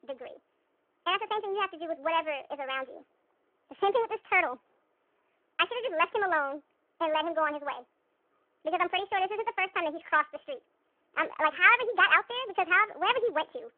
degree. And that's the same thing you have to do with whatever is around you. The same thing with this turtle. I should have just left him alone and let him go on his way because I'm pretty sure this isn't the first time that he's crossed the street. Um like however he got out there because however wherever he went to,